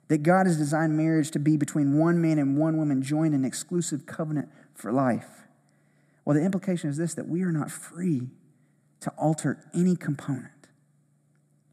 That God has designed marriage to be between one man and one woman, joined in an exclusive covenant for life. Well, the implication is this that we are not free to alter any component.